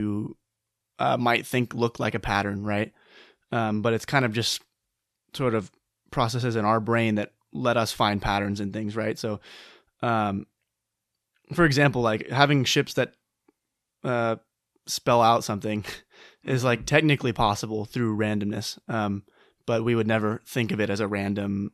might think look like a pattern, right um, but it's kind of just sort of processes in our brain that let us find patterns and things right so um, for example, like having ships that uh, spell out something is like technically possible through randomness. Um, but we would never think of it as a random